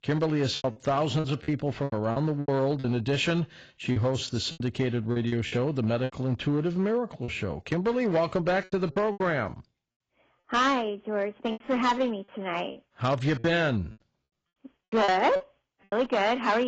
Kimberly has helped thousands of people from around the world. In addition, she hosts the syndicated radio show, The Medical Intuitive Miracle Show. Kimberly, welcome back to the program. Hi, George. Thanks for having me tonight. How have you been? Good. Really good. How